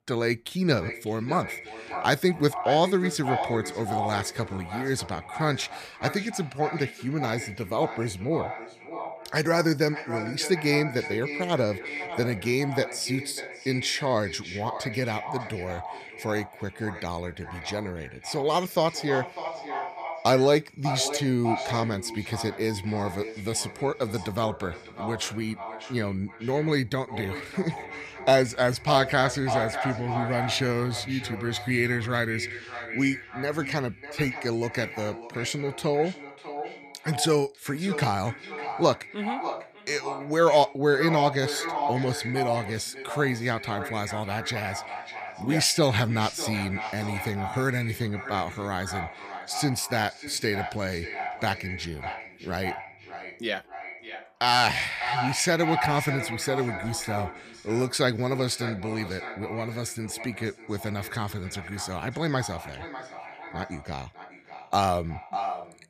delay Kina for a month. I think, with all the recent reports over the last couple of years about Crunch, I think it's important to humanize the developers more i'd rather them release the game that they are proud of than a game that suits in charge want to get out the door for a quicker dollar to be generated so a lot of thoughts here i like these two comments because it is more of a, the support of the developer which we you know normally don't do as as podcasters as people who run shows youtubers creators writers we never kind of take a look at the personal toll and so for you kyle Look, mm-hmm. it, we're all, we're in August, almost mid-August. Crazy how time flies. All that jazz. Yeah. We still have not seen anything or heard anything about Horizon since that state of play back in June, right? Yeah. Uh we said it with confidence. We said it with gusto. It Looks like one of us didn't believe it. One of us didn't speak it with enough confidence or gusto. I blame myself there, not you, Kyle. Um.